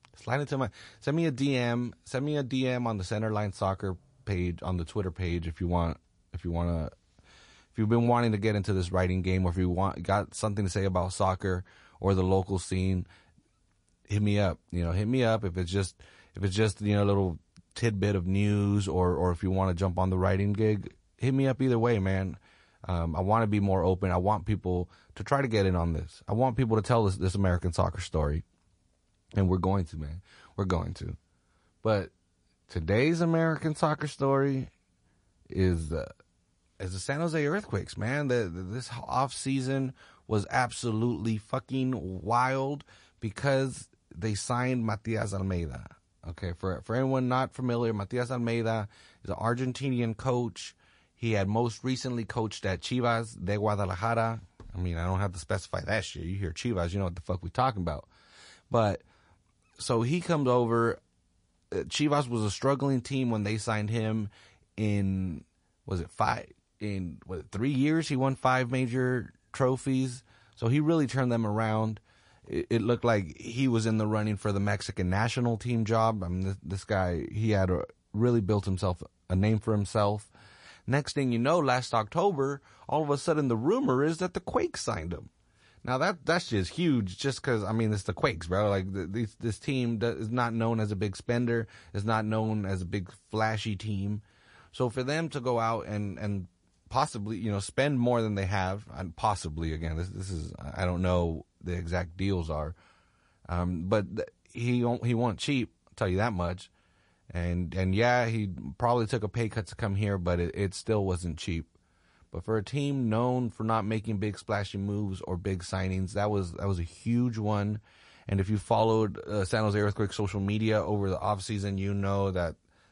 Slide into my, send me a DM, send me a DM on the Centerline Soccer page on the Twitter page if you want if you want to if you've been wanting to get into this writing game or if you want got something to say about soccer or the local scene hit me up, you know, hit me up if it's just if it's just, you know, a little tidbit of news or or if you want to jump on the writing gig, hit me up either way, man. Um, I want to be more open. I want people to try to get in on this. I want people to tell this this American soccer story. And we're going to, man. We're going to. But today's American soccer story is as uh, is the San Jose earthquakes, man. The, the this off-season was absolutely fucking wild because they signed Matias Almeida. Okay, for for anyone not familiar, Matias Almeida is an Argentinian coach. He had most recently coached at Chivas de Guadalajara. I mean, I don't have to specify that. Shit. You hear Chivas, you know what the fuck we're talking about. But so he comes over Chivas was a struggling team when they signed him in was it 5 in was it three years he won five major trophies. So he really turned them around. It looked like he was in the running for the Mexican national team job. I mean, this, this guy—he had a, really built himself a name for himself. Next thing you know, last October, all of a sudden, the rumor is that the Quakes signed him. Now that—that's just huge, just because I mean, it's the Quakes, bro. Like the, this, this team is not known as a big spender. It's not known as a big flashy team. So for them to go out and and possibly, you know, spend more than they have, and possibly again, this is—I this is, don't know. The exact deals are, um, but he won't, he will not cheap. I'll tell you that much, and and yeah, he probably took a pay cut to come here, but it, it still wasn't cheap. But for a team known for not making big splashy moves or big signings, that was that was a huge one. And if you followed uh, San Jose Earthquake social media over the off season, you know that